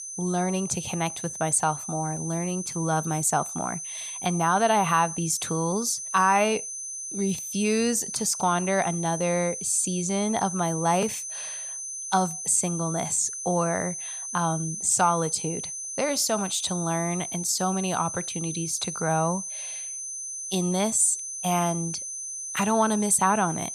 learning to connect with myself more, learning to love myself more. And now that I have these tools, I refuse to squander another season of my life of singleness or um, solitude. There is so much to learn and so many opportunities to grow in this, and I don't want to miss out on it.